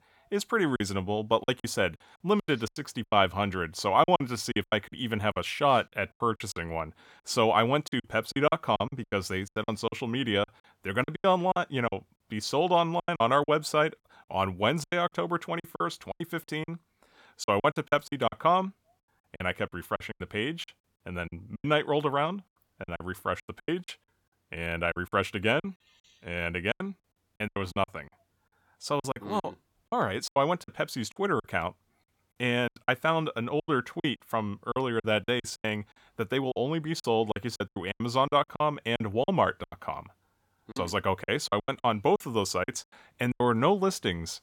is pretty reasonable but like you said limited to 6500 so i wanted to see if i could even have a shot at purchasing one so i went to pepsi.com because they said on social media they're going to be on lot you know be sold online on our website on wednesday october 21st 2015 so, I went to Pepsi.com and I kept refreshing the page. And then midnight rolled around and I refreshed the page and I refreshed again and again and there was nothing. So, I was like, well, all right. So, I went to Pepsi's Twitter account and I found an older tweet from earlier that day saying that they will only be sold, like you said, through Amazon.com and Walmart.com. So, I was like, okay. So, I went on both of those sites and there were no listings